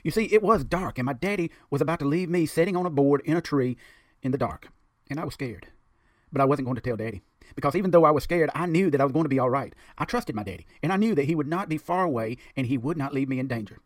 You see, it was dark, and my daddy was about to leave me sitting on a board in a tree in the dark. And I was scared. But I wasn't going to tell daddy, because even though I was scared, I knew that I was going to be all right. I trusted my daddy, and I knew that he would not be far away, and he would not leave me in danger.